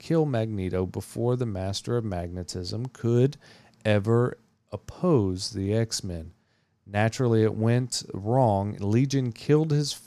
kill Magneto before the master of magnetism could ever. Oppose the X Men. Naturally, it went wrong. Legion killed his